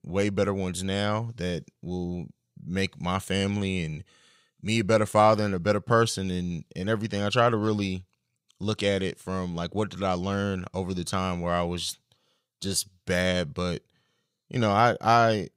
way better ones now that will make my family and. Me a better father and a better person, and, and everything. I try to really look at it from like, what did I learn over the time where I was just bad? But you know, I I